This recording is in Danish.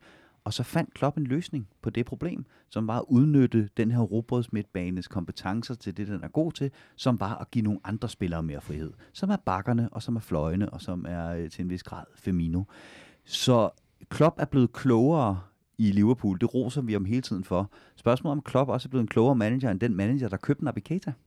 Og så fandt Klopp en løsning på det problem, som var at udnytte den her Robods midtbanes kompetencer til det, den er god til, som var at give nogle andre spillere mere frihed, som er bakkerne, og som er fløjende, og som er til en vis grad femino. Så Klopp er blevet klogere i Liverpool. Det roser vi om hele tiden for. Spørgsmålet om Klopp også er blevet en klogere manager end den manager, der købte Ja.